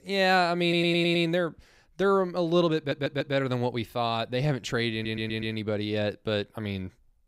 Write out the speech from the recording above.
yeah i mean they're they're a little bit better than what we thought they haven't traded anybody yet but i mean